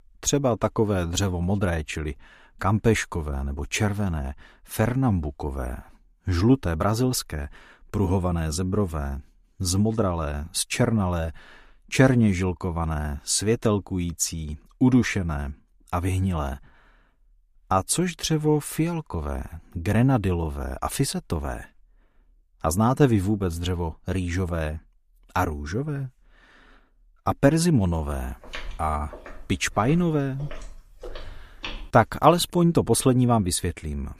Třeba takové dřevo modré, čili kampeškové nebo červené, fernambukové, žluté, brazilské, pruhované zebrové, zmodralé, zčernalé, černě žilkované, světelkující, udušené a vyhnilé. A což dřevo fialkové, grenadilové a fisetové? A znáte vy vůbec dřevo rýžové a růžové? A perzimonové a pičpajnové? Tak alespoň to poslední vám vysvětlím.